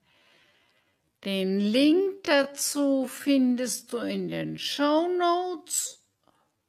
Den Link dazu findest du in den Shownotes